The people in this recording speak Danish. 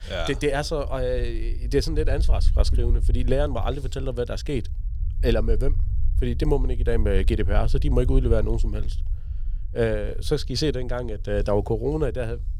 Det, det, er så, øh, det er sådan lidt ansvarsfra skrivende, fordi læreren må aldrig fortælle dig, hvad der er sket. Eller med hvem. Fordi det må man ikke i dag med GDPR, så de må ikke udlevere nogen som helst. så skal I se den gang, at der var corona, der